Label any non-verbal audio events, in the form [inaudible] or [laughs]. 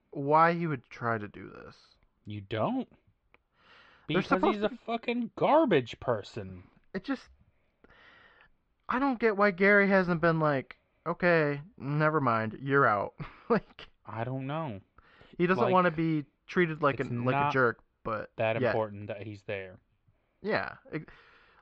why he would try to do this. You don't? Because, because he's to- a fucking garbage person. It just. I don't get why Gary hasn't been like, okay, never mind, you're out. [laughs] like, I don't know. He doesn't like, want to be treated like a like a jerk. But that yet. important that he's there. Yeah,